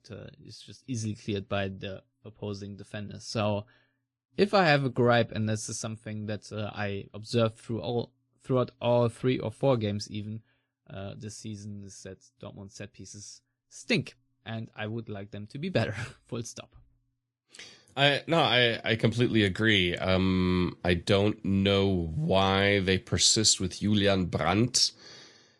uh, it's just easily cleared by the opposing defenders. So, if I have a gripe, and this is something that uh, I observed through all throughout all three or four games even uh, this season, is that Dortmund set pieces stink. And I would like them to be better. Full stop. I no, I, I completely agree. Um, I don't know why they persist with Julian Brandt, uh,